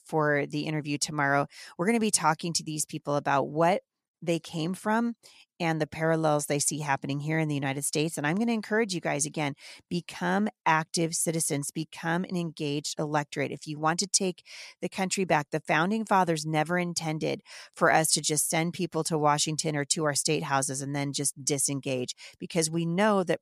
for the interview tomorrow. We're going to be talking to these people about what they came from. And the parallels they see happening here in the United States. And I'm going to encourage you guys again, become active citizens, become an engaged electorate. If you want to take the country back, the founding fathers never intended for us to just send people to Washington or to our state houses and then just disengage because we know that